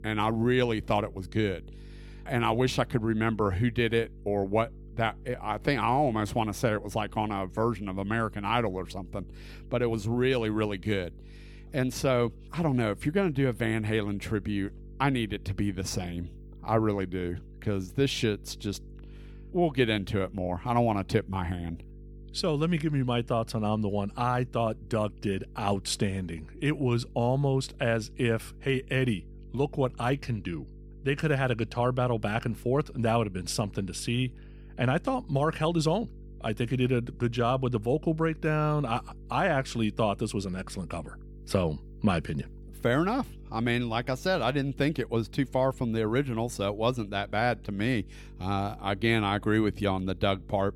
And I really thought it was good and i wish i could remember who did it or what that i think i almost want to say it was like on a version of american idol or something but it was really really good and so i don't know if you're going to do a van halen tribute i need it to be the same i really do because this shit's just we'll get into it more i don't want to tip my hand so let me give you my thoughts on i'm the one i thought doug did outstanding it was almost as if hey eddie look what i can do they could have had a guitar battle back and forth, and that would have been something to see. And I thought Mark held his own. I think he did a good job with the vocal breakdown. I I actually thought this was an excellent cover. So my opinion. Fair enough. I mean, like I said, I didn't think it was too far from the original, so it wasn't that bad to me. Uh, again, I agree with you on the Doug part.